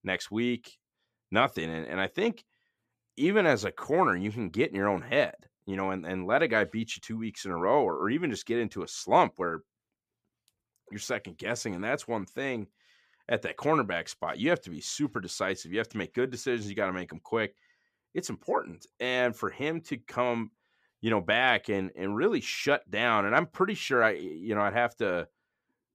next week, nothing. And, and I think even as a corner, you can get in your own head, you know, and, and let a guy beat you two weeks in a row or, or even just get into a slump where you're second guessing. And that's one thing. At that cornerback spot, you have to be super decisive. You have to make good decisions. You got to make them quick. It's important. And for him to come, you know, back and and really shut down, and I'm pretty sure I, you know, I'd have to